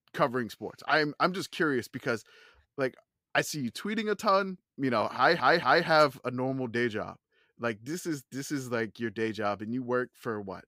covering sports i'm i'm just curious because like i see you tweeting a ton you know i have a normal day job like this is this is like your day job and you work for what